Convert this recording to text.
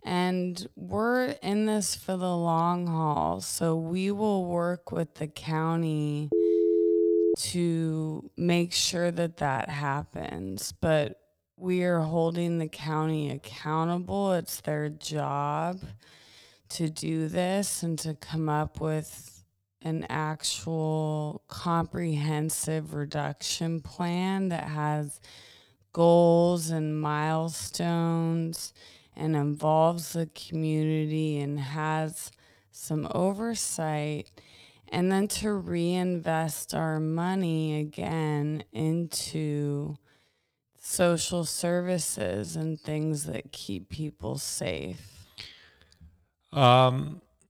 and we're in this for the long haul. So we will work with the county to make sure that that happens. But we are holding the county accountable. It's their job to do this and to come up with an actual comprehensive reduction plan that has. Goals and milestones, and involves the community and has some oversight, and then to reinvest our money again into social services and things that keep people safe. Um,